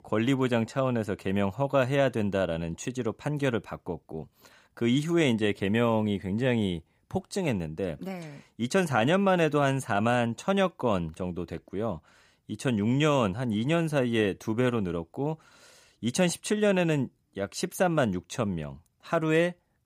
권리 보장 차원에서 개명 허가해야 된다라는 취지로 판결을 바꿨고 그 이후에 이제 개명이 굉장히 폭증했는데 네. 2004년만에도 한 4만 천여 건 정도 됐고요. 2006년 한 2년 사이에 두 배로 늘었고 2017년에는 약 13만 6천 명 하루에.